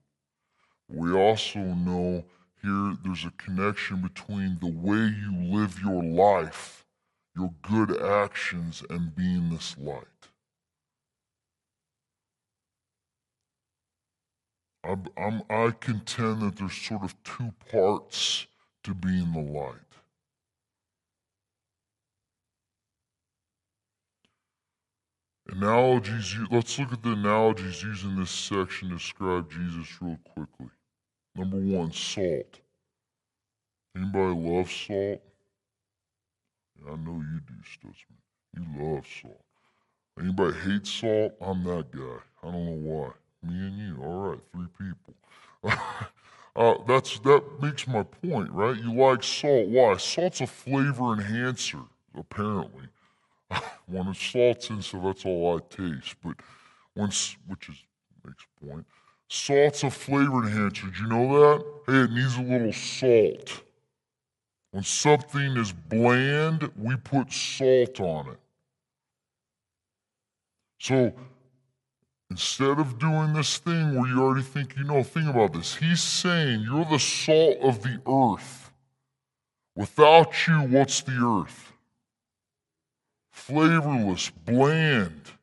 But we also know here there's a connection between the way you live your life, your good actions, and being this light. I'm, I'm, I contend that there's sort of two parts to being the light. Analogies, let's look at the analogies using this section to describe Jesus real quickly. Number one, salt. Anybody love salt? Yeah, I know you do, Stutzman. You love salt. Anybody hate salt? I'm that guy. I don't know why. Me and you. All right, three people. uh, that's, that makes my point, right? You like salt. Why? Salt's a flavor enhancer, apparently. I wanted salts in, so that's all I taste, But when, which is makes point. Salt's a flavor enhancer. Did you know that? Hey, it needs a little salt. When something is bland, we put salt on it. So, instead of doing this thing where you already think you know, think about this. He's saying you're the salt of the earth. Without you, what's the earth? Flavorless, bland,